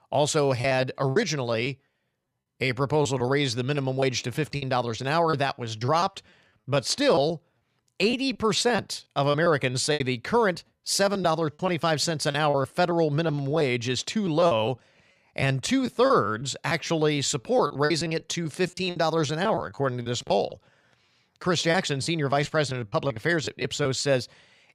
also had originally a proposal to raise the minimum wage to $15 an hour. That was dropped, but still. Eighty percent of Americans say the current seven dollars twenty-five cents an hour federal minimum wage is too low, and two-thirds actually support raising it to fifteen dollars an hour. According to this poll, Chris Jackson, senior vice president of public affairs at Ipsos, says